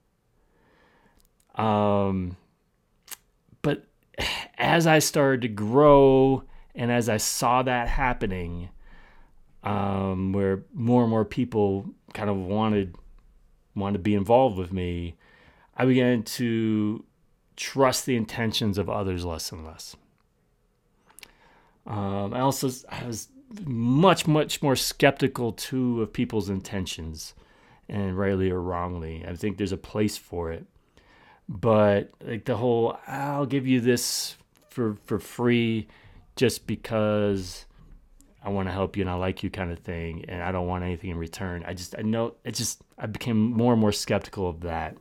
Um, but as I started to grow and as I saw that happening, um, where more and more people kind of wanted wanted to be involved with me, I began to trust the intentions of others less and less. Um, I also I was much much more skeptical too of people's intentions, and rightly or wrongly, I think there's a place for it. But like the whole, I'll give you this for for free, just because. I want to help you, and I like you, kind of thing, and I don't want anything in return. I just, I know, it just, I became more and more skeptical of that.